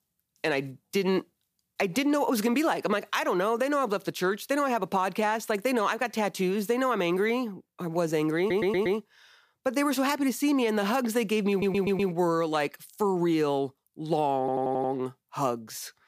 And I didn't, I didn't know what it was going to be like. I'm like, I don't know. They know I've left the church. They know I have a podcast. Like they know I've got tattoos. They know I'm angry. I was angry, but they were so happy to see me. And the hugs they gave me were like for real long hugs.